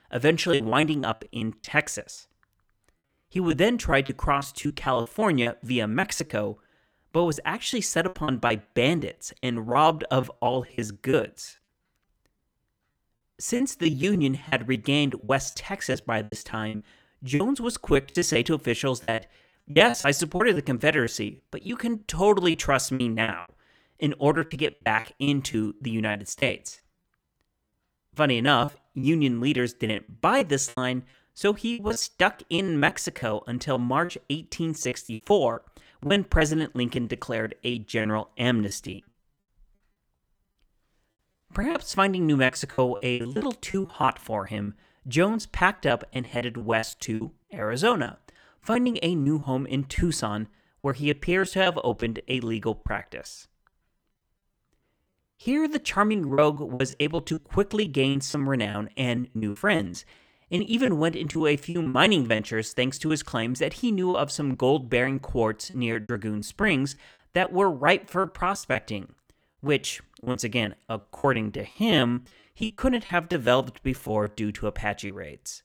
eventually winding up in Texas. He would then try to cross to California via Mexico, but was actually set upon by bandits and robbed of all his goods. Since the Union had regained West Texas by this time, Jones was quick to say to officials that, yes, I supported the Confederacy, but you can totally trust me now, in order to get back into the United States. Funny enough, Union leaders didn't buy this line, so he was stuck in Mexico until March 1864, when President Lincoln declared a general amnesty. Perhaps finding New Mexico a little too hot for him, Jones packed up and headed west to Arizona, finding a new home in Tucson, where he appears to have opened a legal practice. Here, the charming rogue was able to quickly gain some renown and new friends, and even went into a few mining ventures thanks to his claims that he knew of some gold bearing quartz near Dragoon Springs that were ripe for prospecting. Which, once again, according to him, he couldn't have developed before due to Apache raids.